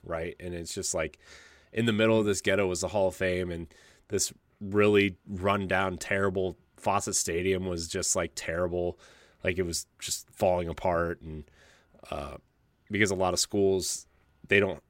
right, and it's just like in the middle of this ghetto was the Hall of Fame, and this really run down, terrible Fawcett Stadium was just like terrible, like it was just falling apart and uh. Because a lot of schools they don't